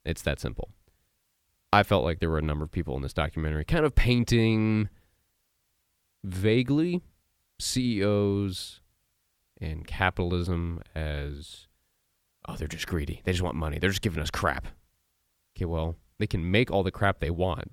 It's that simple. I felt like there were a number of people in this documentary kind of painting vaguely CEOs and capitalism as oh, they're just greedy. They just want money. They're just giving us crap. Okay, well. They can make all the crap they want,